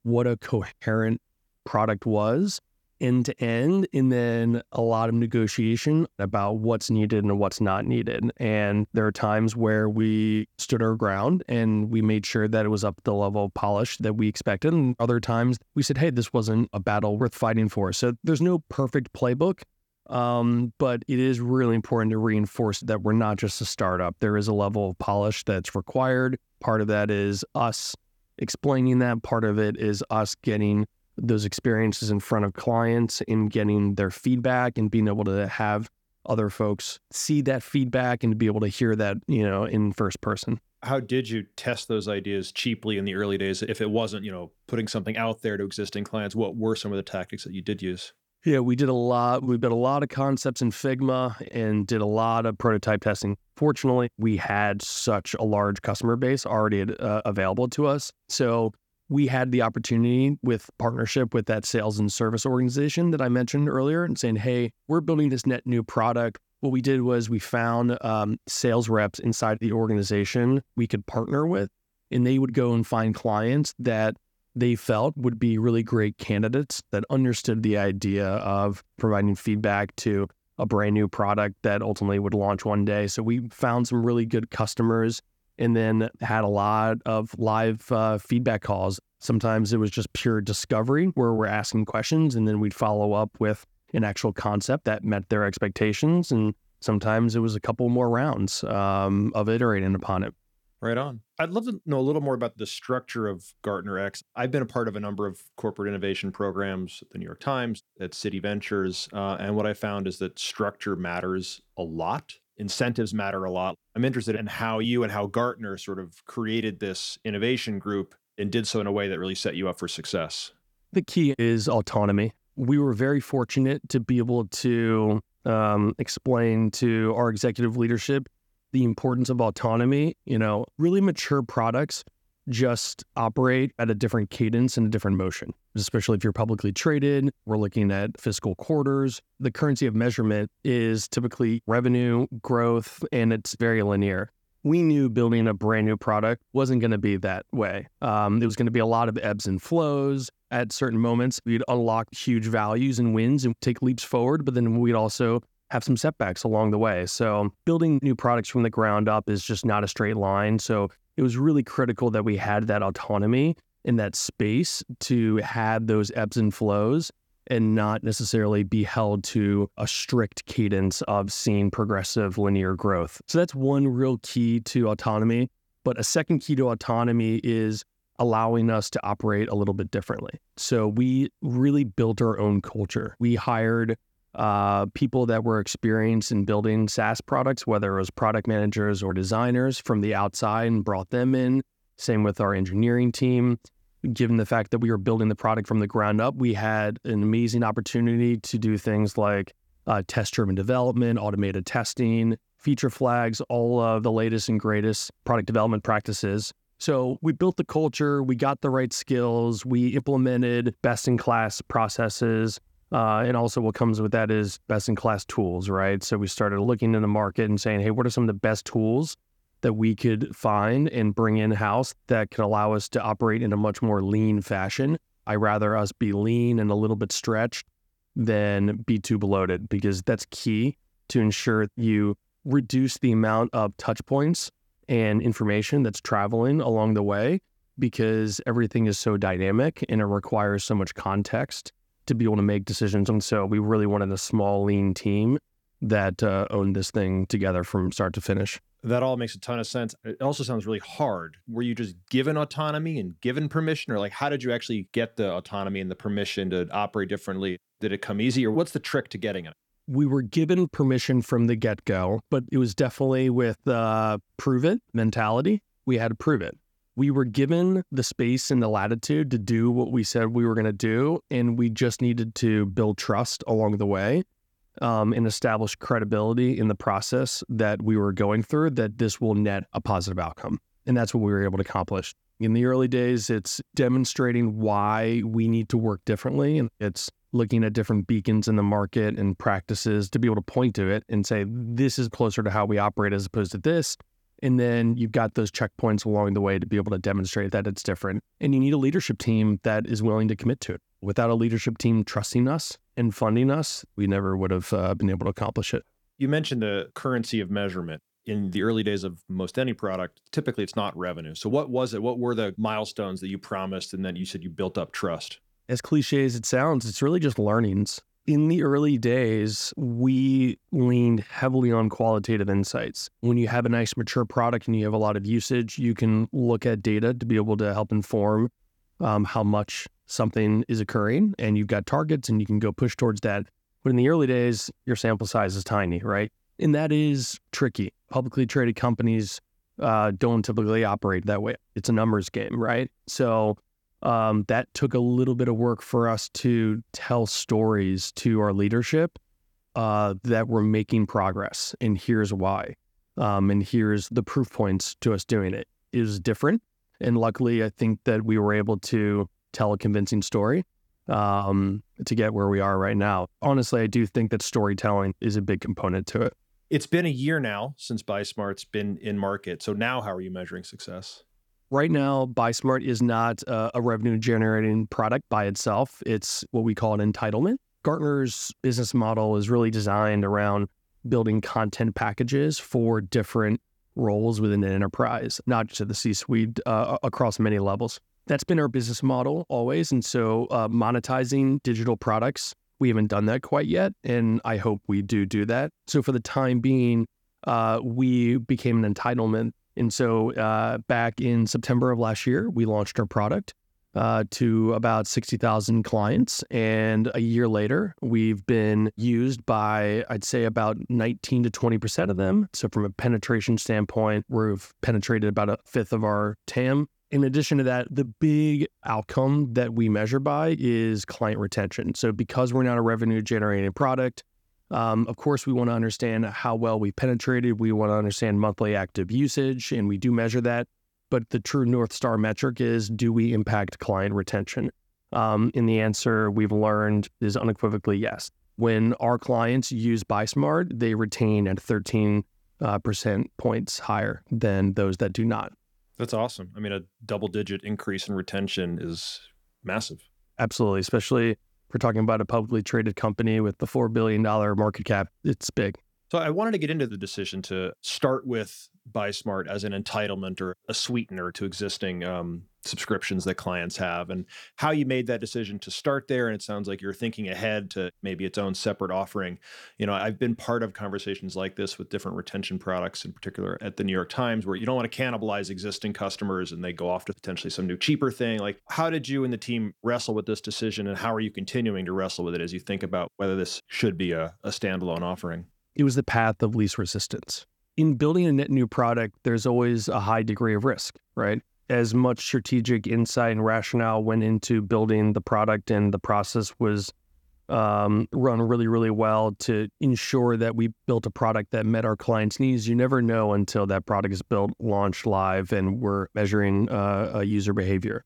what a coherent product was end to end and then a lot of negotiation about what's needed and what's not needed and there are times where we stood our ground and we made sure that it was up the level of polish that we expected and other times we said hey this wasn't a battle worth fighting for so there's no perfect playbook um, but it is really important to reinforce that we're not just a startup there is a level of polish that's required part of that is us explaining that part of it is us getting those experiences in front of clients in getting their feedback and being able to have other folks see that feedback and to be able to hear that you know in first person how did you test those ideas cheaply in the early days if it wasn't you know putting something out there to existing clients what were some of the tactics that you did use yeah we did a lot we built a lot of concepts in figma and did a lot of prototype testing fortunately we had such a large customer base already had, uh, available to us so we had the opportunity with partnership with that sales and service organization that I mentioned earlier, and saying, Hey, we're building this net new product. What we did was we found um, sales reps inside the organization we could partner with, and they would go and find clients that they felt would be really great candidates that understood the idea of providing feedback to a brand new product that ultimately would launch one day. So we found some really good customers. And then had a lot of live uh, feedback calls. Sometimes it was just pure discovery where we're asking questions and then we'd follow up with an actual concept that met their expectations. And sometimes it was a couple more rounds um, of iterating upon it. Right on. I'd love to know a little more about the structure of Gartner X. I've been a part of a number of corporate innovation programs at the New York Times, at City Ventures. Uh, and what I found is that structure matters a lot. Incentives matter a lot. I'm interested in how you and how Gartner sort of created this innovation group and did so in a way that really set you up for success. The key is autonomy. We were very fortunate to be able to um, explain to our executive leadership the importance of autonomy, you know, really mature products just operate at a different cadence and a different motion especially if you're publicly traded we're looking at fiscal quarters the currency of measurement is typically revenue growth and it's very linear we knew building a brand new product wasn't going to be that way um, there was going to be a lot of ebbs and flows at certain moments we'd unlock huge values and wins and take leaps forward but then we'd also have some setbacks along the way so building new products from the ground up is just not a straight line so it was really critical that we had that autonomy in that space to have those ebbs and flows and not necessarily be held to a strict cadence of seeing progressive linear growth so that's one real key to autonomy but a second key to autonomy is allowing us to operate a little bit differently so we really built our own culture we hired uh, people that were experienced in building SaaS products, whether it was product managers or designers from the outside, and brought them in. Same with our engineering team. Given the fact that we were building the product from the ground up, we had an amazing opportunity to do things like uh, test driven development, automated testing, feature flags, all of the latest and greatest product development practices. So we built the culture, we got the right skills, we implemented best in class processes. Uh, and also, what comes with that is best in class tools, right? So, we started looking in the market and saying, hey, what are some of the best tools that we could find and bring in house that could allow us to operate in a much more lean fashion? I'd rather us be lean and a little bit stretched than be too bloated because that's key to ensure you reduce the amount of touch points and information that's traveling along the way because everything is so dynamic and it requires so much context. To be able to make decisions, and so we really wanted a small, lean team that uh, owned this thing together from start to finish. That all makes a ton of sense. It also sounds really hard. Were you just given autonomy and given permission, or like, how did you actually get the autonomy and the permission to operate differently? Did it come easy, or what's the trick to getting it? We were given permission from the get go, but it was definitely with a uh, prove it mentality. We had to prove it. We were given the space and the latitude to do what we said we were going to do. And we just needed to build trust along the way um, and establish credibility in the process that we were going through that this will net a positive outcome. And that's what we were able to accomplish. In the early days, it's demonstrating why we need to work differently. And it's looking at different beacons in the market and practices to be able to point to it and say, this is closer to how we operate as opposed to this. And then you've got those checkpoints along the way to be able to demonstrate that it's different. And you need a leadership team that is willing to commit to it. Without a leadership team trusting us and funding us, we never would have uh, been able to accomplish it. You mentioned the currency of measurement. In the early days of most any product, typically it's not revenue. So, what was it? What were the milestones that you promised? And then you said you built up trust. As cliche as it sounds, it's really just learnings in the early days we leaned heavily on qualitative insights when you have a nice mature product and you have a lot of usage you can look at data to be able to help inform um, how much something is occurring and you've got targets and you can go push towards that but in the early days your sample size is tiny right and that is tricky publicly traded companies uh, don't typically operate that way it's a numbers game right so um, that took a little bit of work for us to tell stories to our leadership uh, that we're making progress and here's why um, and here's the proof points to us doing it is different and luckily i think that we were able to tell a convincing story um, to get where we are right now honestly i do think that storytelling is a big component to it it's been a year now since buy smart's been in market so now how are you measuring success Right now, BuySmart is not uh, a revenue generating product by itself. It's what we call an entitlement. Gartner's business model is really designed around building content packages for different roles within an enterprise, not just at the C suite, uh, across many levels. That's been our business model always. And so, uh, monetizing digital products, we haven't done that quite yet. And I hope we do do that. So, for the time being, uh, we became an entitlement. And so uh, back in September of last year, we launched our product uh, to about 60,000 clients. And a year later, we've been used by, I'd say, about 19 to 20% of them. So, from a penetration standpoint, we've penetrated about a fifth of our TAM. In addition to that, the big outcome that we measure by is client retention. So, because we're not a revenue generating product, um, of course, we want to understand how well we penetrated. We want to understand monthly active usage, and we do measure that. But the true North Star metric is do we impact client retention? Um, and the answer we've learned is unequivocally yes. When our clients use BuySmart, they retain at 13% uh, percent points higher than those that do not. That's awesome. I mean, a double digit increase in retention is massive. Absolutely, especially we're talking about a publicly traded company with the four billion dollar market cap it's big so i wanted to get into the decision to start with buy smart as an entitlement or a sweetener to existing um subscriptions that clients have and how you made that decision to start there. And it sounds like you're thinking ahead to maybe its own separate offering. You know, I've been part of conversations like this with different retention products in particular at the New York Times, where you don't want to cannibalize existing customers and they go off to potentially some new cheaper thing. Like how did you and the team wrestle with this decision and how are you continuing to wrestle with it as you think about whether this should be a, a standalone offering? It was the path of least resistance. In building a net new product, there's always a high degree of risk, right? As much strategic insight and rationale went into building the product, and the process was um, run really, really well to ensure that we built a product that met our clients' needs. You never know until that product is built, launched live, and we're measuring uh, a user behavior.